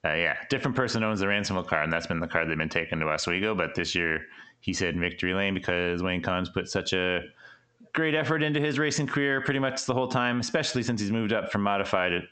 uh, yeah, different person owns the Ransomville car. And that's been the car they've been taking to Oswego. But this year, he said victory lane because Wayne Kahn's put such a great effort into his racing career pretty much the whole time, especially since he's moved up from modified,